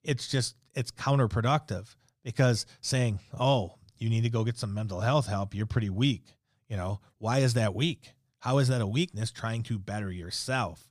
it's just it's counterproductive because saying oh you need to go get some mental health help you're pretty weak you know why is that weak how is that a weakness? Trying to better yourself,